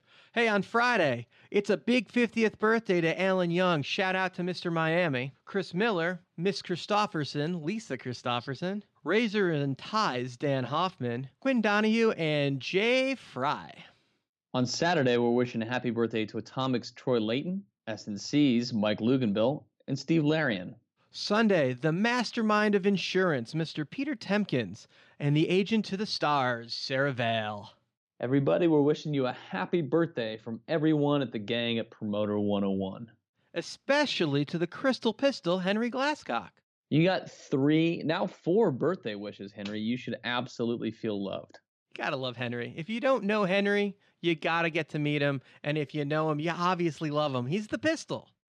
Hey, on Friday, it's a big 50th birthday to Alan Young. Shout out to Mr. Miami, Chris Miller, Miss Christofferson, Lisa Christofferson, Razor and Ties Dan Hoffman, Quinn Donahue, and Jay Fry. On Saturday, we're wishing a happy birthday to Atomic's Troy Layton, SNC's Mike Luganbill, and Steve Larian. Sunday, the mastermind of insurance, Mr. Peter Temkins, and the agent to the stars, Sarah Vale. Everybody, we're wishing you a happy birthday from everyone at the gang at Promoter 101, especially to the Crystal Pistol, Henry Glasscock. You got three, now four, birthday wishes, Henry. You should absolutely feel loved. Gotta love Henry. If you don't know Henry, you gotta get to meet him. And if you know him, you obviously love him. He's the pistol.